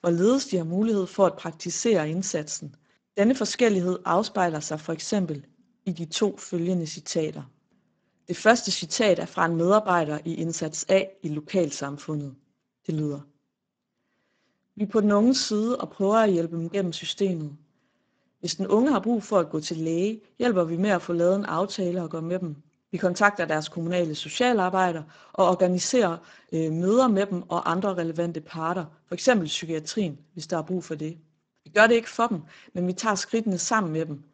de har mulighed for at praktisere indsatsen. Denne forskellighed afspejler sig for eksempel i de to følgende citater. Det første citat er fra en medarbejder i indsats A i lokalsamfundet. Det lyder. Vi er på den unge side og prøver at hjælpe dem gennem systemet. Hvis den unge har brug for at gå til læge, hjælper vi med at få lavet en aftale og gå med dem. Vi kontakter deres kommunale socialarbejder og organiserer møder med dem og andre relevante parter, f.eks. psykiatrien, hvis der er brug for det. Vi gør det ikke for dem, men vi tager skridtene sammen med dem.